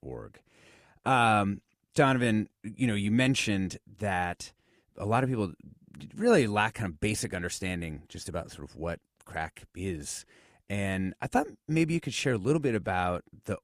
and the email is forum at kqed.org. Um, Donovan, you know, you mentioned that a lot of people really lack kind of basic understanding just about sort of what crack is. And I thought maybe you could share a little bit about the